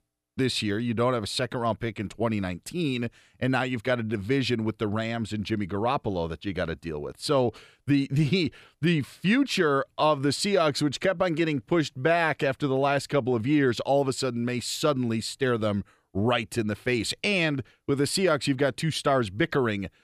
this year. You don't have a second round pick in 2019, and now you've got a division with the Rams and Jimmy Garoppolo that you got to deal with. So, the the the future of the Seahawks, which kept on getting pushed back after the last couple of years, all of a sudden may suddenly stare them Right in the face, and with the Seahawks, you've got two stars bickering.